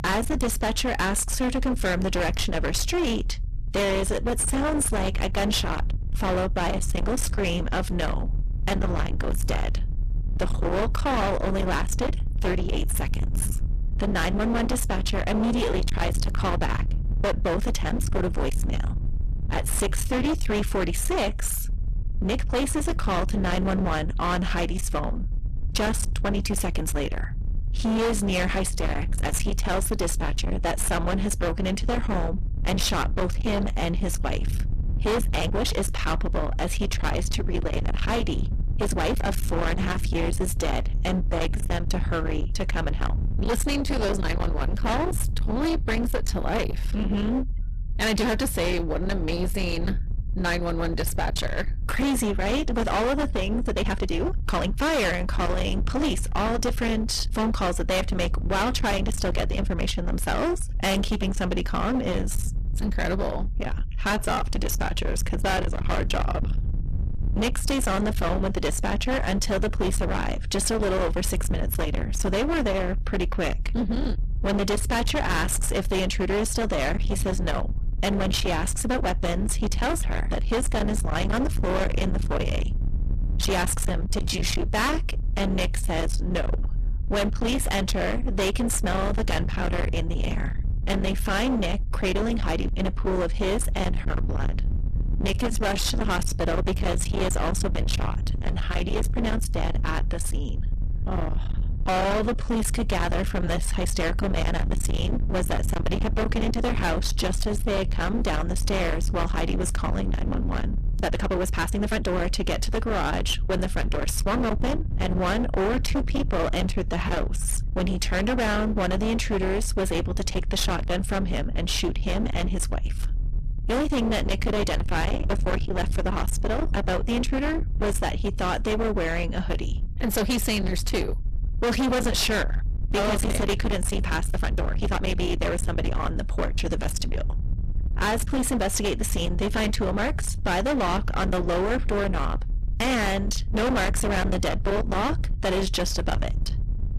As the dispatcher asks her to confirm the direction of her street, there is what sounds like a gunshot, followed by a single scream of "no." and the line goes dead the whole call only lasted 38 seconds the 911 dispatcher immediately tries to call back but both attempts go to voicemail at 6:33:46 nick places a call to 911 on heidi's phone just 22 seconds later he is near hysterics as he tells the dispatcher that someone has broken into their home and shot both him and his wife his anguish is palpable as he tries to relay that Heidi, his wife of four and a half years, is dead and begs them to hurry to come and help. Listening to those 911 calls totally brings it to life. Mm-hmm. And I do have to say, what an amazing 911 dispatcher. Crazy, right? With all of the things that they have to do, calling fire and calling police, all different phone calls that they have to make while trying to still get the information themselves and keeping somebody calm is. Incredible. Yeah. Hats off to dispatchers because that is a hard job. Nick stays on the phone with the dispatcher until the police arrive just a little over six minutes later. So they were there pretty quick. Mm-hmm. When the dispatcher asks if the intruder is still there, he says no. And when she asks about weapons, he tells her that his gun is lying on the floor in the foyer. She asks him, Did you shoot back? And Nick says no. When police enter, they can smell the gunpowder in the air. And they find Nick cradling Heidi in a pool of his and her blood. Nick is rushed to the hospital because he has also been shot, and Heidi is pronounced dead at the scene. Oh. All the police could gather from this hysterical man at the scene was that somebody had broken into their house just as they had come down the stairs while Heidi was calling 911. That the couple was passing the front door to get to the garage when the front door swung open and one or two people entered the house. When he turned around, one of the intruders was able to take the shotgun from him and shoot him and his wife. The only thing that Nick could identify before he left for the hospital about the intruder was that he thought they were wearing a hoodie. And so he's saying there's two. Well, he wasn't sure because oh, okay. he said he couldn't see past the front door. He thought maybe there was somebody on the porch or the vestibule. As police investigate the scene, they find tool marks by the lock on the lower doorknob and no marks around the deadbolt lock that is just above it.